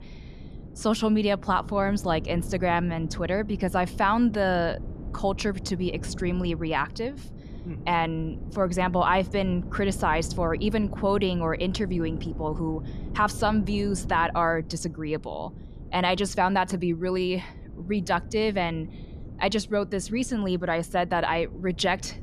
social media platforms like Instagram and Twitter because I found the culture to be extremely reactive. Mm-hmm. And for example, I've been criticized for even quoting or interviewing people who have some views that are disagreeable. And I just found that to be really reductive and i just wrote this recently but i said that i reject